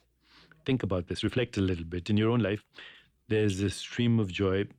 think about this. reflect a little bit. in your own life, there's a stream of joy